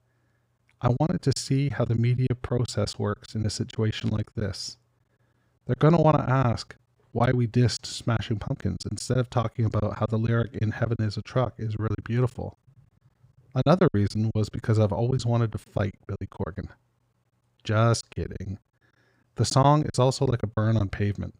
I wanted to see how the media process works in a situation like this. They're going to want to ask why we dissed Smashing Pumpkins instead of talking about how the lyric in Heaven is a Truck is really beautiful. Another reason was because I've always wanted to fight Billy Corgan. Just kidding. The song is also like a burn on pavement,